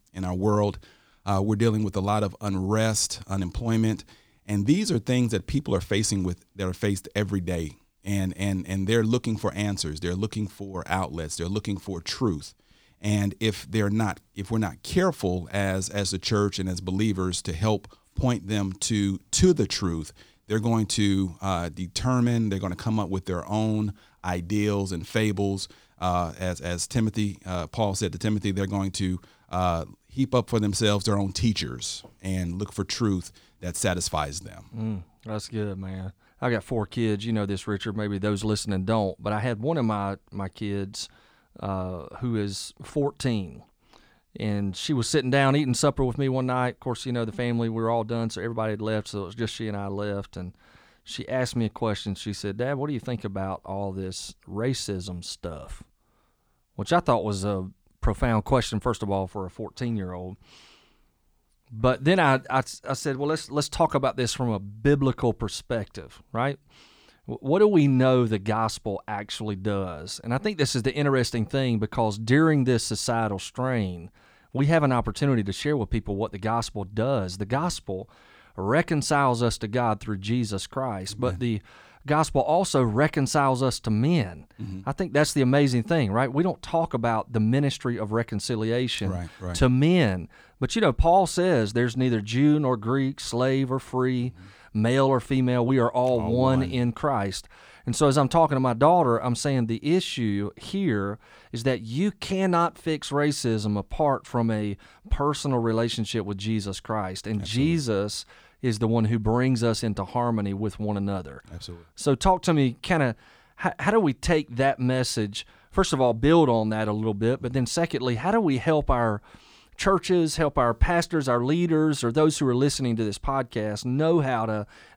and our world. Uh, we're dealing with a lot of unrest, unemployment. And these are things that people are facing with that are faced every day. And and And they're looking for answers. They're looking for outlets. They're looking for truth and if they're not if we're not careful as as a church and as believers to help point them to to the truth they're going to uh, determine they're going to come up with their own ideals and fables uh, as as timothy uh, paul said to timothy they're going to uh, heap up for themselves their own teachers and look for truth that satisfies them mm, that's good man i got four kids you know this richard maybe those listening don't but i had one of my my kids uh, who is 14, and she was sitting down eating supper with me one night. Of course, you know the family; we were all done, so everybody had left. So it was just she and I left. And she asked me a question. She said, "Dad, what do you think about all this racism stuff?" Which I thought was a profound question, first of all, for a 14 year old. But then I, I, I said, "Well, let's let's talk about this from a biblical perspective, right?" What do we know the gospel actually does? And I think this is the interesting thing because during this societal strain, we have an opportunity to share with people what the gospel does. The gospel reconciles us to God through Jesus Christ, but yeah. the gospel also reconciles us to men. Mm-hmm. I think that's the amazing thing, right? We don't talk about the ministry of reconciliation right, right. to men. But you know, Paul says there's neither Jew nor Greek, slave or free. Mm-hmm. Male or female, we are all, all one, one in Christ. And so, as I'm talking to my daughter, I'm saying the issue here is that you cannot fix racism apart from a personal relationship with Jesus Christ. And Absolutely. Jesus is the one who brings us into harmony with one another. Absolutely. So, talk to me kind of how, how do we take that message, first of all, build on that a little bit, but then, secondly, how do we help our Churches, help our pastors, our leaders, or those who are listening to this podcast know how to